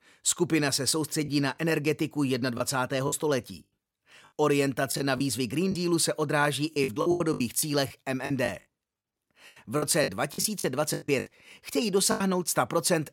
Skupina se soustředí na energetiku 21. století. Orientace na výzvy Green Dealu se odráží i v dlouhodobých cílech MND. V roce 2025 chtějí dosáhnout 100